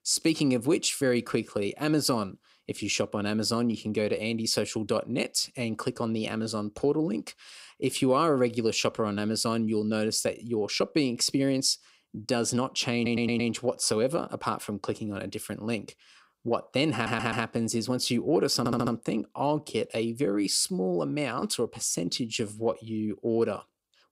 Speaking of which very quickly, Amazon, if you shop on Amazon, you can go to andysocial.net and click on the Amazon portal link. If you are a regular shopper on Amazon, you'll notice that your shopping experience does not change whatsoever apart from clicking on a different link. What then happens is once you order something, I'll get a very small amount or a percentage of what you order.